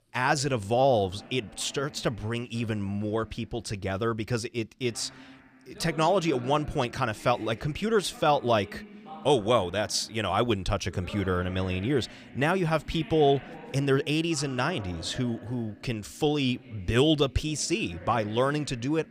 as it evolves it starts to bring even more people together because it it's Technology at one point kind of felt like computers felt like, oh whoa, that's you know I wouldn't touch a computer in a million years. Now you have people in their eighties and nineties who who can fully build a PC by learning to do it